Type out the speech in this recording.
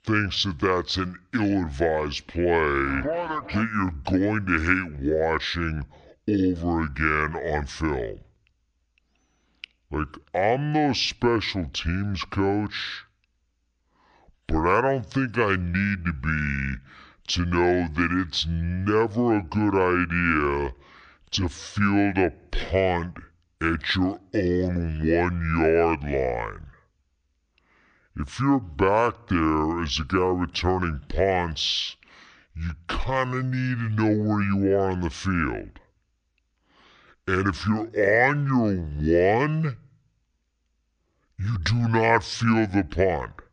thinks that that's an ill advised play that you're going to hate watching over again on film. Like, I'm no special teams coach, but I don't think I need to be to know that it's never a good idea to field a punt at your own one yard line. If you're back there as a guy returning punts, you kind of need to know where you are on the field. And if you're on your one, you do not field the punt.